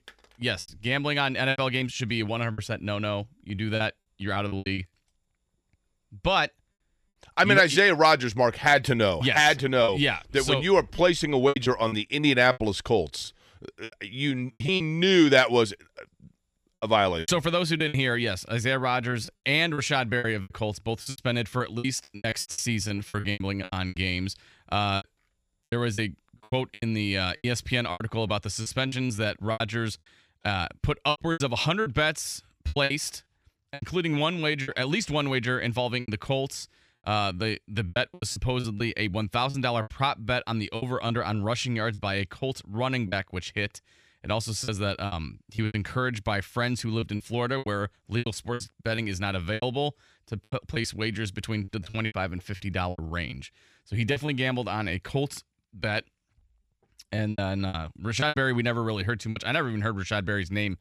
yes, gambling on NFL games should be one hundred percent no no. You do that, you're out of the league. But, I mean, you, Isaiah you, Rogers Mark had to know, yes. had to know, yeah. that so, when you are placing a wager on the Indianapolis Colts, you he knew that was a violation. So for those who didn't hear, yes, Isaiah Rogers and Rashad Berry of the Colts both suspended for at least next season for gambling on games. Uh, there was a. Quote in the uh, ESPN article about the suspensions that Rogers uh, put upwards of a hundred bets placed, including one wager, at least one wager involving the Colts. Uh, the the bet was supposedly a one thousand dollar prop bet on the over under on rushing yards by a Colts running back, which hit. It also says that um, he was encouraged by friends who lived in Florida, where legal sports betting is not available, to p- place wagers between the twenty five dollars and fifty dollar range. So he definitely gambled on a Colts bet. And then uh, Rashad Berry, we never really heard too much. I never even heard Rashad Berry's name